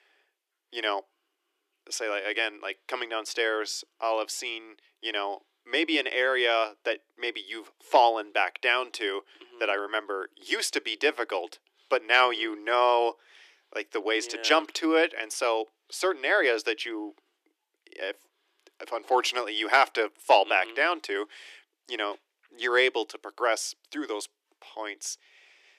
you know Say like again, like coming downstairs, I'll have seen you know maybe an area that maybe you've fallen back down to mm-hmm. that I remember used to be difficult, but now you know like the ways yeah. to jump to it, and so certain areas that you if if unfortunately you have to fall mm-hmm. back down to you know you're able to progress through those points